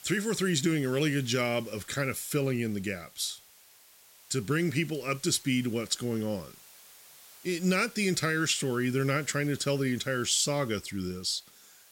is doing a really good job of kind of filling in the gaps to bring people up to speed what's going on it, not the entire story. They're not trying to tell the entire saga through this,